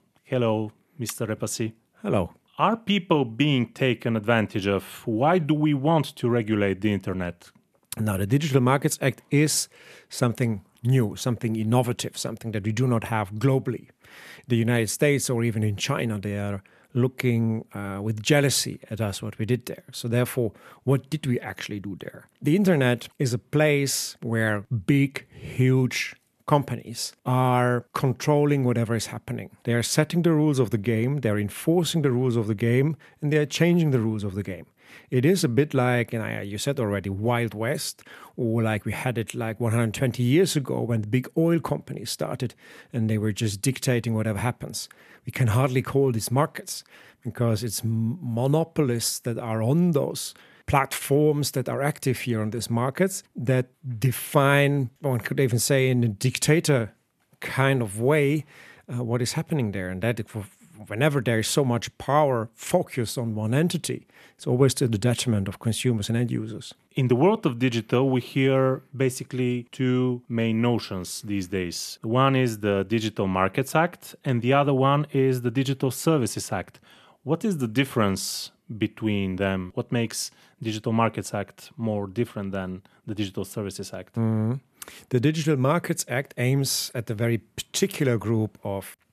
hello, mr. repassy. hello. are people being taken advantage of? why do we want to regulate the internet? now, the digital markets act is something new, something innovative, something that we do not have globally. the united states or even in china, they are. Looking uh, with jealousy at us, what we did there. So, therefore, what did we actually do there? The internet is a place where big, huge companies are controlling whatever is happening. They are setting the rules of the game, they're enforcing the rules of the game, and they are changing the rules of the game. It is a bit like, and you, know, you said already, Wild West, or like we had it like 120 years ago when the big oil companies started and they were just dictating whatever happens. We can hardly call these markets because it's monopolists that are on those platforms that are active here on these markets that define, one could even say in a dictator kind of way, uh, what is happening there and that... For, whenever there is so much power focused on one entity it's always to the detriment of consumers and end users in the world of digital we hear basically two main notions these days one is the digital markets act and the other one is the digital services act what is the difference between them what makes digital markets act more different than the digital services act mm-hmm. The Digital Markets Act aims at a very particular group of